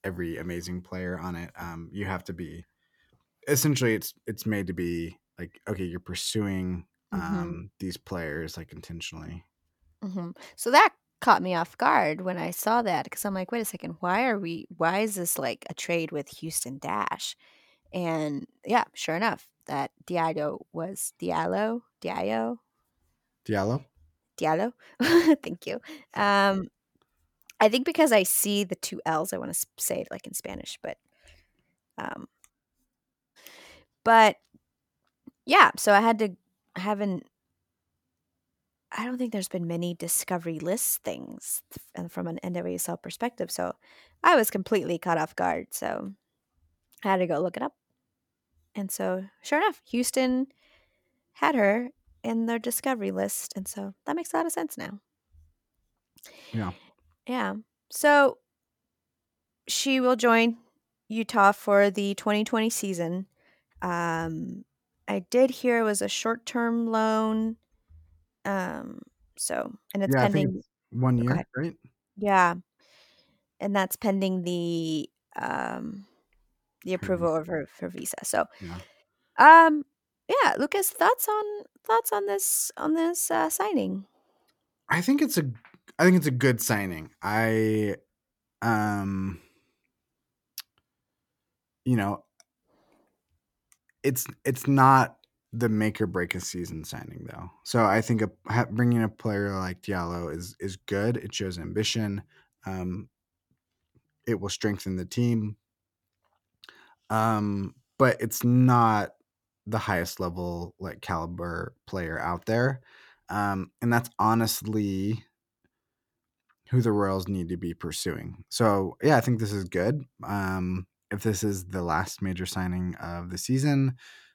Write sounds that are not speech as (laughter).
every amazing player on it um, you have to be essentially it's it's made to be like okay you're pursuing Mm-hmm. Um, these players like intentionally. Mm-hmm. So that caught me off guard when I saw that because I'm like, wait a second, why are we, why is this like a trade with Houston Dash? And yeah, sure enough, that Diado was Diallo, Diallo. Diallo. Diallo. (laughs) Thank you. Um, I think because I see the two L's, I want to say it, like in Spanish, but, um, but yeah, so I had to. I haven't i don't think there's been many discovery list things and from an nwsl perspective so i was completely caught off guard so i had to go look it up and so sure enough houston had her in their discovery list and so that makes a lot of sense now yeah yeah so she will join utah for the 2020 season um I did hear it was a short-term loan, um, so and it's pending one year, right? Yeah, and that's pending the um, the approval of her visa. So, yeah, yeah, Lucas, thoughts on thoughts on this on this uh, signing? I think it's a I think it's a good signing. I, um, you know. It's, it's not the make or break of season signing though. So I think a, bringing a player like Diallo is is good. It shows ambition. Um, it will strengthen the team. Um, but it's not the highest level like caliber player out there, um, and that's honestly who the Royals need to be pursuing. So yeah, I think this is good. Um, if this is the last major signing of the season,